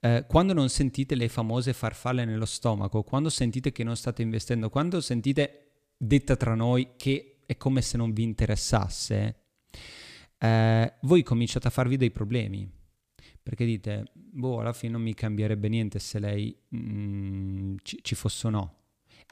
quando non sentite le famose farfalle nello stomaco, quando sentite che non state investendo, quando sentite detta tra noi che è come se non vi interessasse, uh, voi cominciate a farvi dei problemi, perché dite, boh, alla fine non mi cambierebbe niente se lei mm, ci, ci fosse o no.